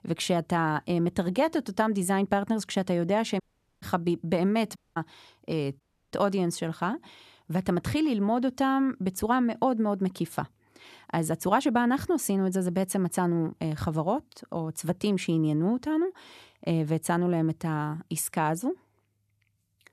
וכשאתה מטרגט את אותם דיזיין פרטנרס כשאתה יודע שהם לך באמת בטרגט אודיאנס שלך ואתה מתחיל ללמוד אותם בצורה מאוד מאוד מקיפה. אז הצורה שבה אנחנו עשינו את זה, זה בעצם מצאנו אה, חברות או צוותים שעניינו אותנו אה, והצענו להם את העסקה הזו.